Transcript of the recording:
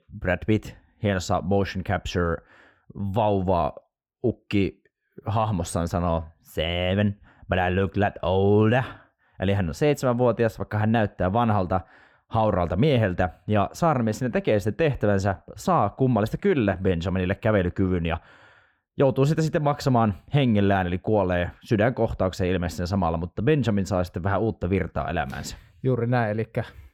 Brad Pitt, hienossa motion capture vauva ukki hahmossaan sanoo seven, but I look that old. Eli hän on seitsemänvuotias, vaikka hän näyttää vanhalta hauralta mieheltä. Ja sarmi sinne tekee sitten tehtävänsä, saa kummallista kyllä Benjaminille kävelykyvyn ja joutuu sitten, sitten maksamaan hengellään, eli kuolee sydänkohtaukseen ilmeisesti samalla, mutta Benjamin saa sitten vähän uutta virtaa elämäänsä. Juuri näin, eli